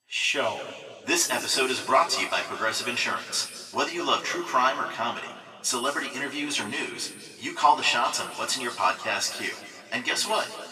show. This episode is brought to you by Progressive Insurance. Whether you love true crime or comedy. Celebrity interviews or news, you call the shots on what's in your podcast queue. And guess what?